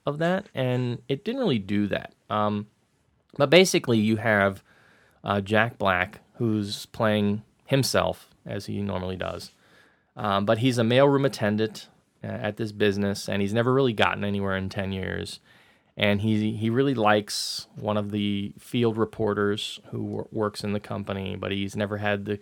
of that, and it didn't really do that. Um, but basically, you have uh, Jack Black, who's playing himself as he normally does, um, but he's a mailroom attendant at this business, and he's never really gotten anywhere in ten years. And he, he really likes one of the field reporters who w- works in the company, but he's never had the